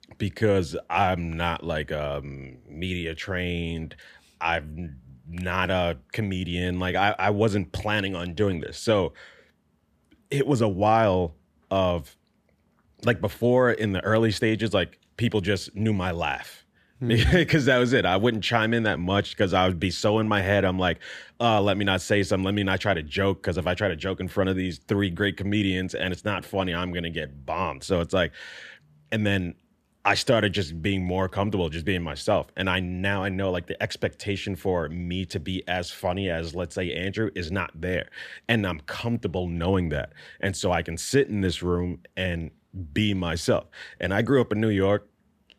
um, because I'm not like um media trained i've not a comedian like i i wasn't planning on doing this so it was a while of like before in the early stages like people just knew my laugh because mm-hmm. that was it i wouldn't chime in that much cuz i would be so in my head i'm like uh let me not say something let me not try to joke cuz if i try to joke in front of these three great comedians and it's not funny i'm going to get bombed so it's like and then I started just being more comfortable just being myself. And I now I know like the expectation for me to be as funny as, let's say, Andrew is not there. And I'm comfortable knowing that. And so I can sit in this room and be myself. And I grew up in New York,